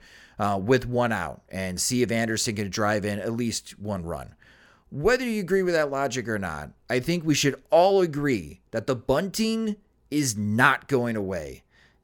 uh, with one out, and see if Anderson can drive in at least one run. Whether you agree with that logic or not, I think we should all agree that the bunting is not going away.